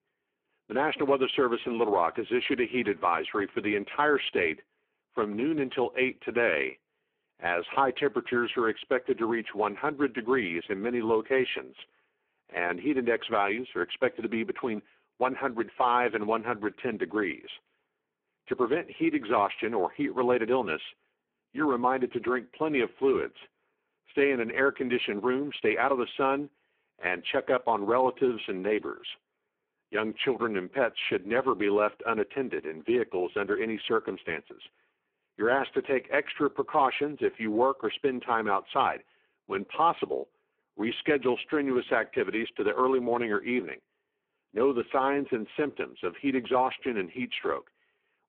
The National Weather Service in Little Rock has issued a heat advisory for the entire state from noon until 8 today, as high temperatures are expected to reach 100 degrees in many locations. And heat index values are expected to be between 105 and 110 degrees. To prevent heat exhaustion or heat related illness, you're reminded to drink plenty of fluids, stay in an air conditioned room, stay out of the sun, and check up on relatives and neighbors. Young children and pets should never be left unattended in vehicles under any circumstances. You're asked to take extra precautions if you work or spend time outside. When possible, Reschedule strenuous activities to the early morning or evening. Know the signs and symptoms of heat exhaustion and heat stroke.